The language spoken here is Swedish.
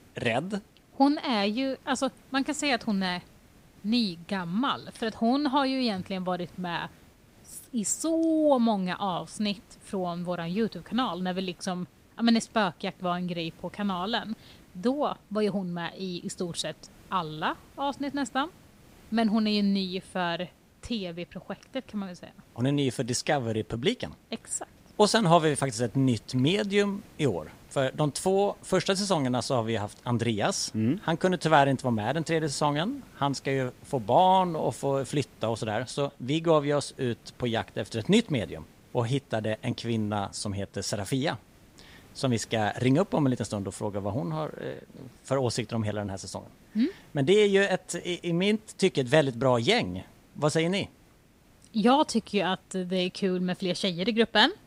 Rädd. Hon är ju, alltså man kan säga att hon är gammal, för att hon har ju egentligen varit med i så många avsnitt från vår Youtube-kanal, när vi liksom, ja men spökjakt var en grej på kanalen, då var ju hon med i, i stort sett alla avsnitt nästan, men hon är ju ny för tv-projektet kan man väl säga. Hon är ny för Discovery-publiken. Exakt. Och sen har vi faktiskt ett nytt medium i år. För de två första säsongerna så har vi haft Andreas. Mm. Han kunde tyvärr inte vara med den tredje säsongen. Han ska ju få barn och få flytta och sådär. Så vi gav ju oss ut på jakt efter ett nytt medium och hittade en kvinna som heter Serafia. Som vi ska ringa upp om en liten stund och fråga vad hon har för åsikter om hela den här säsongen. Mm. Men det är ju ett i, i mitt tycke ett väldigt bra gäng. Vad säger ni? Jag tycker ju att det är kul med fler tjejer i gruppen.